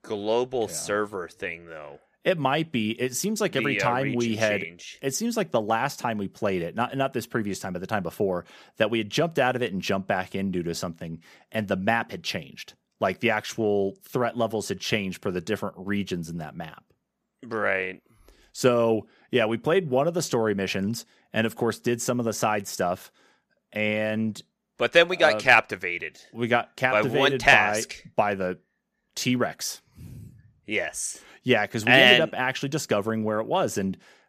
global yeah. server thing, though. It might be. It seems like every the, uh, time we had, change. it seems like the last time we played it, not not this previous time, but the time before, that we had jumped out of it and jumped back in due to something, and the map had changed. Like the actual threat levels had changed for the different regions in that map. Right. So yeah, we played one of the story missions, and of course, did some of the side stuff. And but then we got uh, captivated. We got captivated by one by, task by the T Rex. Yes. Yeah, because we and... ended up actually discovering where it was, and